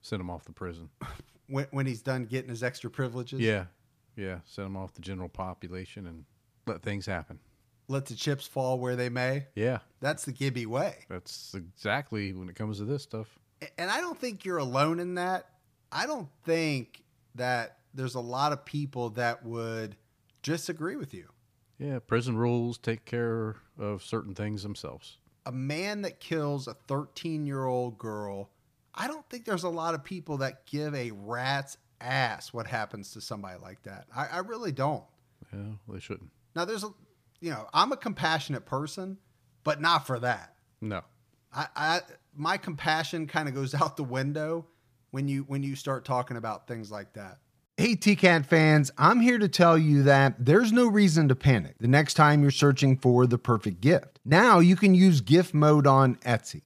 send them off the prison When, when he's done getting his extra privileges? Yeah. Yeah. Send him off the general population and let things happen. Let the chips fall where they may. Yeah. That's the Gibby way. That's exactly when it comes to this stuff. And I don't think you're alone in that. I don't think that there's a lot of people that would disagree with you. Yeah. Prison rules take care of certain things themselves. A man that kills a 13 year old girl. I don't think there's a lot of people that give a rat's ass what happens to somebody like that. I, I really don't. Yeah, they shouldn't. Now, there's a, you know, I'm a compassionate person, but not for that. No, I, I my compassion kind of goes out the window when you when you start talking about things like that. Hey, T Cat fans, I'm here to tell you that there's no reason to panic the next time you're searching for the perfect gift. Now you can use gift mode on Etsy.